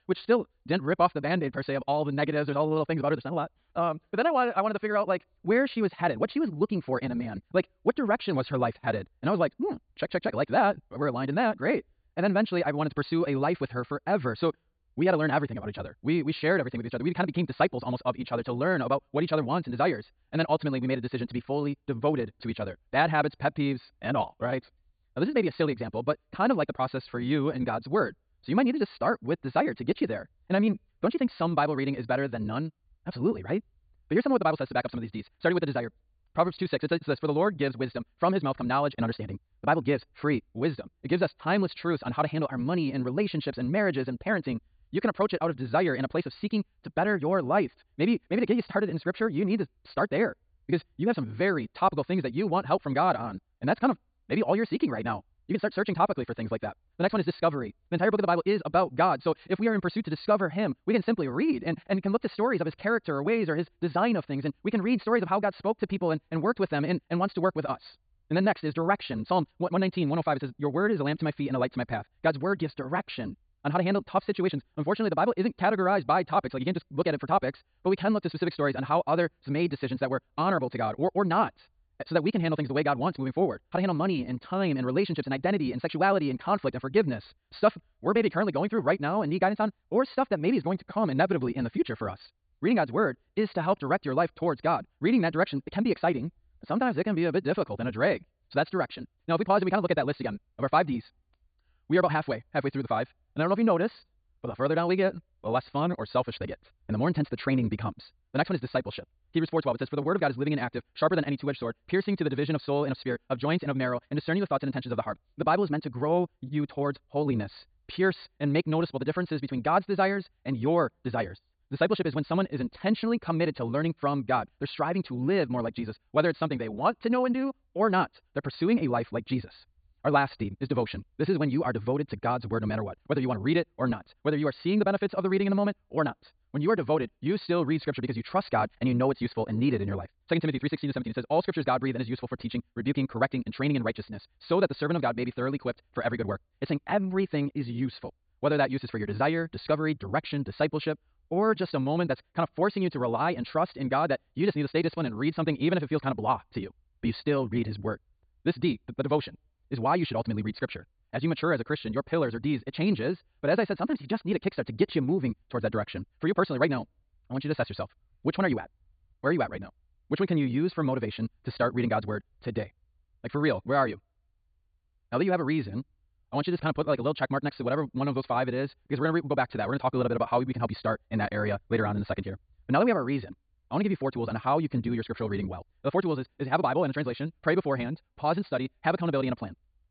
which still didn't rip off the bandaid per se of all the negatives. There's all the little things about her. There's not a lot. Um, but then I wanted, I wanted to figure out like where she was headed, what she was looking for in a man, like what direction was her life headed and i was like hmm, check check check i liked that we're aligned in that great and then eventually i wanted to pursue a life with her forever so we had to learn everything about each other we, we shared everything with each other we kind of became disciples almost of each other to learn about what each other wants and desires and then ultimately we made a decision to be fully devoted to each other bad habits pet peeves and all right now, this is maybe a silly example, but kind of like the process for you and God's word. So you might need to just start with desire to get you there. And I mean, don't you think some Bible reading is better than none? Absolutely, right? But here's some of what the Bible says to back up some of these Ds, starting with the desire. Proverbs 2.6, it says this, For the Lord gives wisdom. From his mouth come knowledge and understanding. The Bible gives free wisdom. It gives us timeless truths on how to handle our money and relationships and marriages and parenting. You can approach it out of desire in a place of seeking to better your life. Maybe, maybe to get you started in Scripture, you need to start there because you have some very topical things that you want help from God on. And that's kind of maybe all you're seeking right now. You can start searching topically for things like that. The next one is discovery. The entire book of the Bible is about God. So if we are in pursuit to discover Him, we can simply read and, and can look to stories of His character or ways or His design of things. And we can read stories of how God spoke to people and, and worked with them and, and wants to work with us. And then next is direction Psalm 119, 105. It says, Your word is a lamp to my feet and a light to my path. God's word gives direction on how to handle tough situations. Unfortunately, the Bible isn't categorized by topics. Like, you can't just look at it for topics, but we can look to specific stories on how others made decisions that were honorable to God or, or not, so that we can handle things the way God wants moving forward. How to handle money and time and relationships and identity and sexuality and conflict and forgiveness. Stuff we're maybe currently going through right now and need guidance on or stuff that maybe is going to come inevitably in the future for us reading god's word is to help direct your life towards god reading that direction it can be exciting but sometimes it can be a bit difficult and a drag so that's direction now if we pause and we kind of look at that list again of our five d's we are about halfway halfway through the five and i don't know if you notice but the further down we get the less fun or selfish they get and the more intense the training becomes the next one is discipleship Hebrews 4:12 it says for the word of god is living and active sharper than any two-edged sword piercing to the division of soul and of spirit of joints and of marrow and discerning the thoughts and intentions of the heart the bible is meant to grow you towards holiness pierce and make noticeable the differences between god's desires and your desires Discipleship is when someone is intentionally committed to learning from God. They're striving to live more like Jesus, whether it's something they want to know and do or not. They're pursuing a life like Jesus. Our last deed is devotion. This is when you are devoted to God's word, no matter what, whether you want to read it or not, whether you are seeing the benefits of the reading in the moment or not. When you are devoted, you still read scripture because you trust God and you know it's useful and needed in your life. 2 Timothy 3:16 to 17 it says all scriptures God-breathed and is useful for teaching, rebuking, correcting and training in righteousness, so that the servant of God may be thoroughly equipped for every good work. It's saying everything is useful. Whether that use is for your desire, discovery, direction, discipleship or just a moment that's kind of forcing you to rely and trust in God that you just need to stay disciplined and read something, even if it feels kind of blah to you. But you still read his word. This D, the, the devotion, is why you should ultimately read scripture. As you mature as a Christian, your pillars or Ds, it changes. But as I said, sometimes you just need a kickstart to get you moving towards that direction. For you personally, right now, I want you to assess yourself which one are you at? Where are you at right now? Which one can you use for motivation? To start reading God's word today, like for real, where are you? Now that you have a reason, I want you to just kind of put like a little check mark next to whatever one of those five it is, because we're gonna re- we'll go back to that. We're gonna talk a little bit about how we can help you start in that area later on in a second here. But now that we have our reason, I want to give you four tools on how you can do your scriptural reading well. The four tools is is have a Bible and a translation, pray beforehand. Pause and study. Have accountability and a plan.